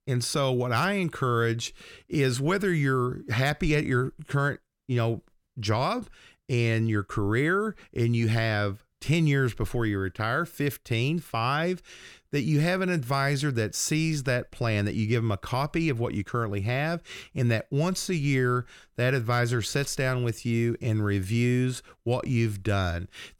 And so what I encourage is whether you're happy at your current, you know, job and your career and you have 10 years before you retire, 15, five, that you have an advisor that sees that plan, that you give them a copy of what you currently have, and that once a year, that advisor sits down with you and reviews what you've done.